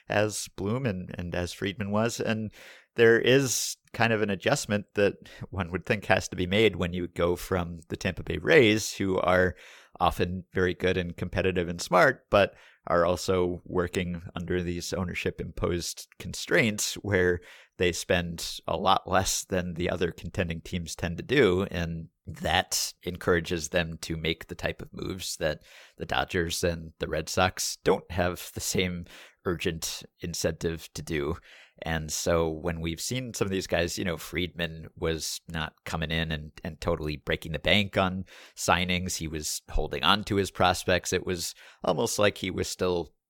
as bloom and, and as friedman was and there is kind of an adjustment that one would think has to be made when you go from the tampa bay rays who are often very good and competitive and smart but are also working under these ownership imposed constraints where. They spend a lot less than the other contending teams tend to do. And that encourages them to make the type of moves that the Dodgers and the Red Sox don't have the same urgent incentive to do. And so when we've seen some of these guys, you know, Friedman was not coming in and, and totally breaking the bank on signings, he was holding on to his prospects. It was almost like he was still